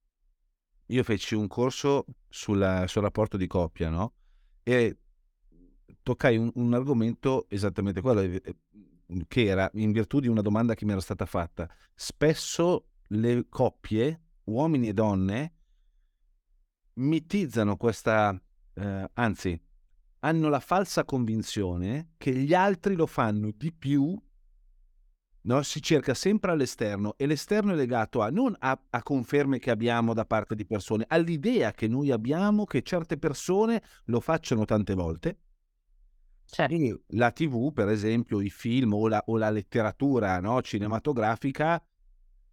io feci un corso sulla, sul rapporto di coppia no? e toccai un, un argomento esattamente quello che era in virtù di una domanda che mi era stata fatta spesso le coppie uomini e donne Mitizzano questa eh, anzi hanno la falsa convinzione che gli altri lo fanno di più. No? Si cerca sempre all'esterno, e l'esterno è legato a non a, a conferme che abbiamo da parte di persone. All'idea che noi abbiamo che certe persone lo facciano tante volte, certo. la TV, per esempio, i film o la, o la letteratura no? cinematografica,